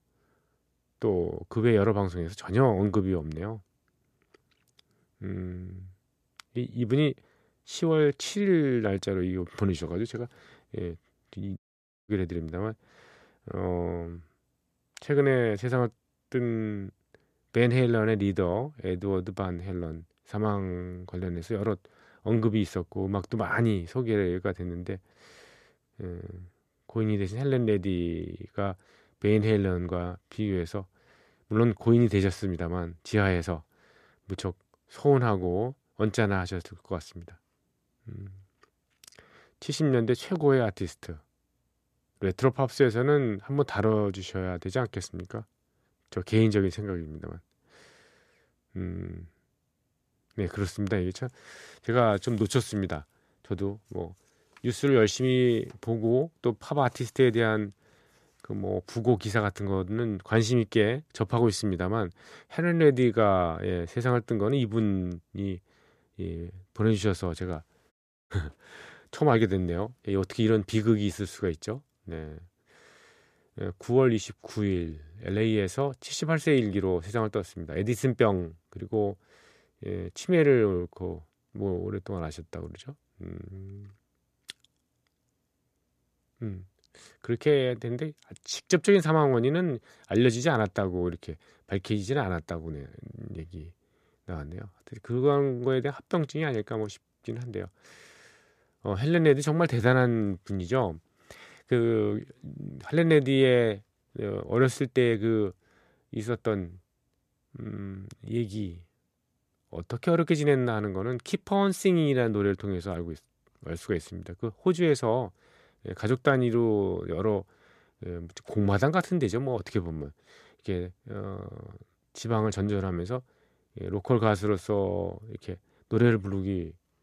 여러 방송에서 전혀 언급이 없네요. 음, 이 이분이 10월 7일 날짜로 이거 보내주셔가지고 제가 예 소개해드립니다만 를 어. 최근에 세상을 뜬벤 헬런의 리더 에드워드 반 헬런 사망 관련해서 여러 언급이 있었고 음악도 많이 소개가 됐는데 음, 고인이 되신 헬렌 레디가 벤 헬런과 비교해서 물론 고인이 되셨습니다만 지하에서 무척 소원하고 언짢아하셨을 것 같습니다. 음, 70년대 최고의 아티스트. 메트로팝스에서는 한번 다뤄주셔야 되지 않겠습니까? 저 개인적인 생각입니다만, 음네 그렇습니다 죠 제가 좀 놓쳤습니다. 저도 뭐 뉴스를 열심히 보고 또팝 아티스트에 대한 그뭐 부고 기사 같은 거는 관심있게 접하고 있습니다만 해럴디가 예 세상을 뜬 거는 이분이 예 보내주셔서 제가 처음 알게 됐네요. 예 어떻게 이런 비극이 있을 수가 있죠? 네 (9월 29일) l a 에서 (78세) 일기로 세상을 떠났습니다 에디슨병 그리고 예, 치매를 고 그, 뭐~ 오랫동안 하셨다고 그러죠 음~ 음~ 그렇게 된데 직접적인 사망 원인은 알려지지 않았다고 이렇게 밝혀지지는 않았다고는 얘기 나왔네요 하여튼 그 거에 대한 합병증이 아닐까 하 싶기는 한데요 어~ 헬레네들 정말 대단한 분이죠. 그~ 할렌네디의 어렸을 때 그~ 있었던 음~ 얘기 어떻게 어렵게 지냈나 하는 거는 키퍼 온싱이라는 노래를 통해서 알고 있, 알 수가 있습니다 그 호주에서 가족 단위로 여러 공마당 같은 데죠 뭐 어떻게 보면 이게 어, 지방을 전전하면서 로컬 가수로서 이렇게 노래를 부르기